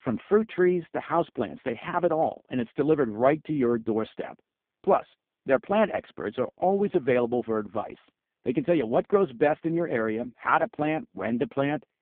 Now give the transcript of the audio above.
From fruit trees to houseplants, they have it all, and it's delivered right to your doorstep. Plus, their plant experts are always available for advice. They can tell you what grows best in your area, how to plant, when to plant.